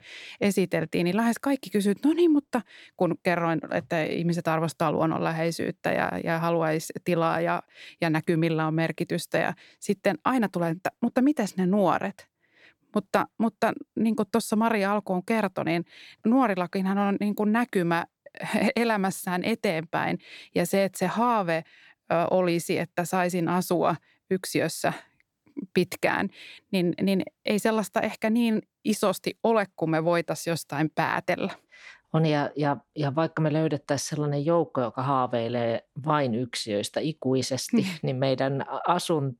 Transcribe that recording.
esiteltiin, niin lähes kaikki kysyivät, no niin, mutta kun kerroin, että ihmiset arvostaa luonnonläheisyyttä ja, ja haluaisi tilaa ja, ja näkyy, millä on merkitystä, ja sitten aina tulee, että mutta mites ne nuoret? Mutta, mutta niin kuin tuossa Maria alkuun kertoi, niin nuorillakinhan on niin kuin näkymä, elämässään eteenpäin ja se, että se haave olisi, että saisin asua yksiössä pitkään, niin, niin ei sellaista ehkä niin isosti ole, kuin me voitaisiin jostain päätellä. On, ja, ja, ja vaikka me löydettäisiin sellainen joukko, joka haaveilee vain yksiöistä ikuisesti, niin meidän